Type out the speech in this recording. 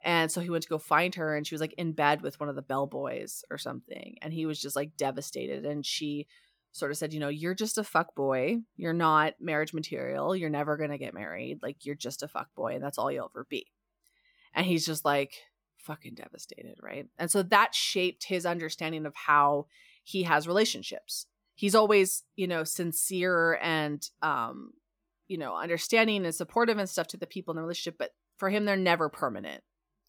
And so he went to go find her and she was like in bed with one of the bellboys or something. And he was just like devastated and she Sort of said, you know, you're just a fuck boy. You're not marriage material. You're never gonna get married. Like you're just a fuck boy, and that's all you'll ever be. And he's just like fucking devastated, right? And so that shaped his understanding of how he has relationships. He's always, you know, sincere and um, you know, understanding and supportive and stuff to the people in the relationship, but for him, they're never permanent.